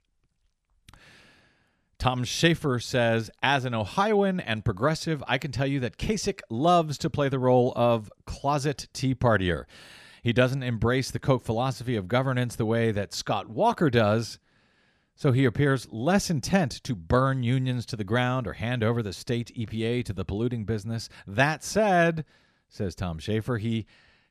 Tom Schaefer says, as an Ohioan and progressive, I can tell you that Kasich loves to play the role of closet tea partier. He doesn't embrace the Koch philosophy of governance the way that Scott Walker does, so he appears less intent to burn unions to the ground or hand over the state EPA to the polluting business. That said, says Tom Schaefer, he